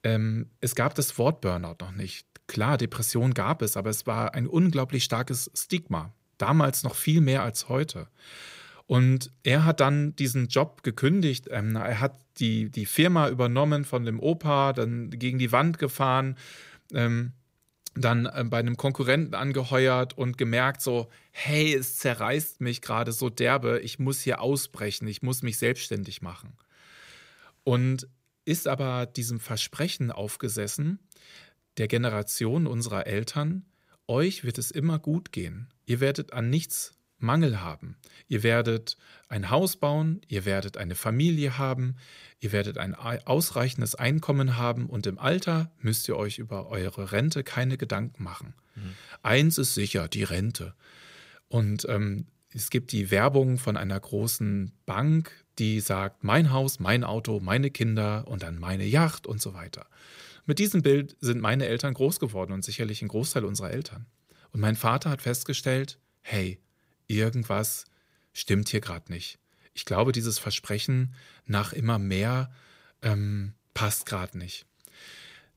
es gab das Wort Burnout noch nicht. Klar, Depression gab es, aber es war ein unglaublich starkes Stigma. Damals noch viel mehr als heute. Und er hat dann diesen Job gekündigt. Ähm, er hat die, die Firma übernommen von dem Opa, dann gegen die Wand gefahren. Ähm, dann bei einem Konkurrenten angeheuert und gemerkt so, hey, es zerreißt mich gerade so derbe, ich muss hier ausbrechen, ich muss mich selbstständig machen. Und ist aber diesem Versprechen aufgesessen, der Generation unserer Eltern, euch wird es immer gut gehen, ihr werdet an nichts Mangel haben. Ihr werdet ein Haus bauen, ihr werdet eine Familie haben, ihr werdet ein ausreichendes Einkommen haben und im Alter müsst ihr euch über eure Rente keine Gedanken machen. Mhm. Eins ist sicher, die Rente. Und ähm, es gibt die Werbung von einer großen Bank, die sagt, mein Haus, mein Auto, meine Kinder und dann meine Yacht und so weiter. Mit diesem Bild sind meine Eltern groß geworden und sicherlich ein Großteil unserer Eltern. Und mein Vater hat festgestellt, hey, Irgendwas stimmt hier gerade nicht. Ich glaube, dieses Versprechen nach immer mehr ähm, passt gerade nicht.